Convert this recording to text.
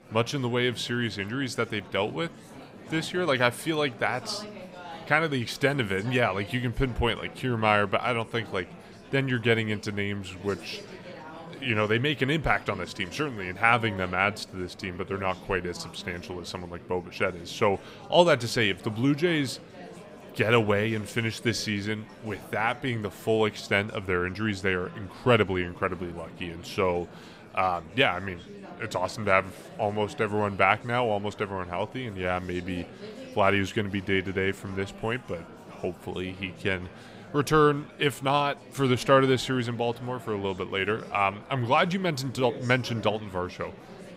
much in the way of serious injuries that they've dealt with this year? Like I feel like that's kind of the extent of it. And yeah, like you can pinpoint like Kiermaier, but I don't think like then you're getting into names which you know they make an impact on this team certainly, and having them adds to this team, but they're not quite as substantial as someone like Bo Bichette is. So all that to say, if the Blue Jays Get away and finish this season. With that being the full extent of their injuries, they are incredibly, incredibly lucky. And so, um, yeah, I mean, it's awesome to have almost everyone back now, almost everyone healthy. And yeah, maybe Vladdy is going to be day to day from this point, but hopefully he can return. If not for the start of this series in Baltimore, for a little bit later, um, I'm glad you mentioned mentioned Dalton Varsho